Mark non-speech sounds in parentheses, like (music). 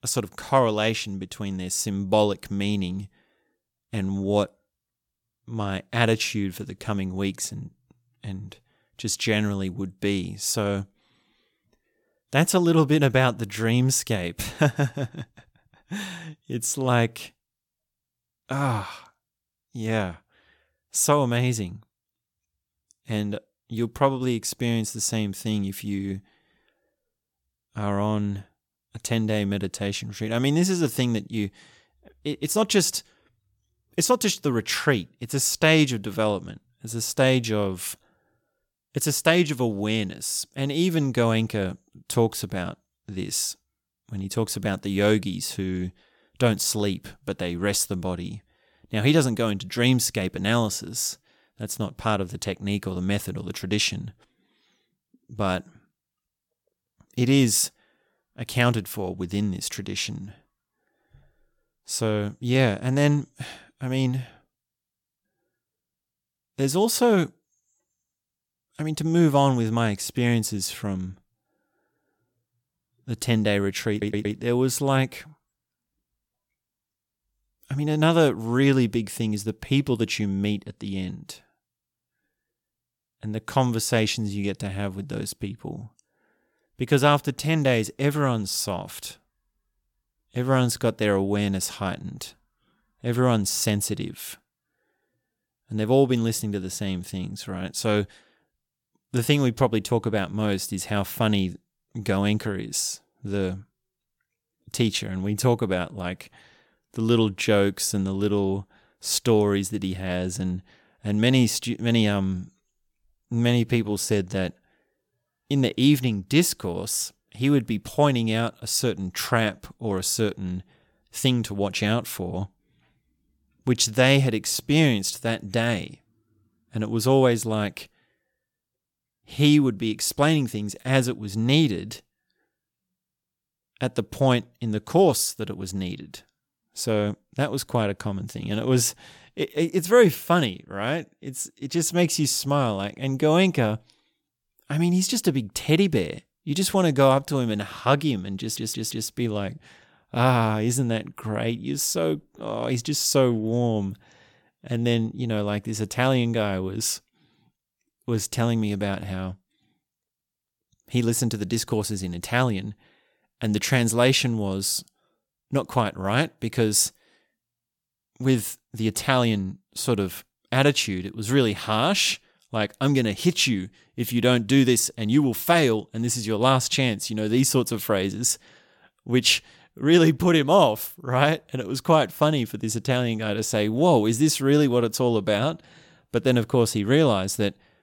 a sort of correlation between their symbolic meaning and what my attitude for the coming weeks and, and just generally would be. So that's a little bit about the dreamscape. (laughs) it's like, ah, oh, yeah, so amazing. And you'll probably experience the same thing if you are on a 10-day meditation retreat. I mean, this is a thing that you it's not, just, it's not just the retreat, It's a stage of development. It's a stage of, it's a stage of awareness. And even Goenka talks about this when he talks about the Yogis who don't sleep, but they rest the body. Now he doesn't go into dreamscape analysis. That's not part of the technique or the method or the tradition, but it is accounted for within this tradition. So, yeah. And then, I mean, there's also, I mean, to move on with my experiences from the 10 day retreat, there was like, I mean, another really big thing is the people that you meet at the end and the conversations you get to have with those people because after 10 days everyone's soft everyone's got their awareness heightened everyone's sensitive and they've all been listening to the same things right so the thing we probably talk about most is how funny goenker is the teacher and we talk about like the little jokes and the little stories that he has and and many stu- many um Many people said that in the evening discourse, he would be pointing out a certain trap or a certain thing to watch out for, which they had experienced that day. And it was always like he would be explaining things as it was needed at the point in the course that it was needed. So that was quite a common thing and it was it, it, it's very funny right it's it just makes you smile like and Goenka, I mean he's just a big teddy bear you just want to go up to him and hug him and just be like ah isn't that great you're so oh, he's just so warm and then you know like this Italian guy was was telling me about how he listened to the discourses in Italian and the translation was not quite right because with the Italian sort of attitude, it was really harsh, like, I'm going to hit you if you don't do this and you will fail and this is your last chance, you know, these sorts of phrases, which really put him off, right? And it was quite funny for this Italian guy to say, Whoa, is this really what it's all about? But then, of course, he realized that